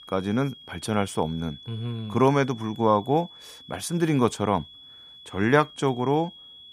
발전할 수 없는 그럼에도 불구하고 말씀드린 것처럼 전략적으로